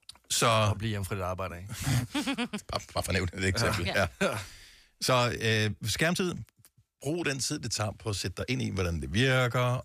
Så bliver jeg arbejde arbejdering. bare bare et eksempel. Ja, ja. Her. Så øh, skærmtid brug den tid det tager på at sætte dig ind i, hvordan det virker,